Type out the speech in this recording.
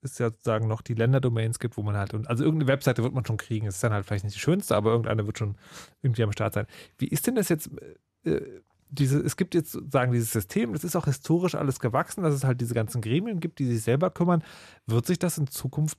es ja sozusagen noch die Länderdomains gibt, wo man halt. Und also irgendeine Webseite wird man schon kriegen. Es ist dann halt vielleicht nicht die schönste, aber irgendeine wird schon irgendwie am Start sein. Wie ist denn das jetzt... Äh, äh diese, es gibt jetzt sozusagen dieses System, das ist auch historisch alles gewachsen, dass es halt diese ganzen Gremien gibt, die sich selber kümmern. Wird sich das in Zukunft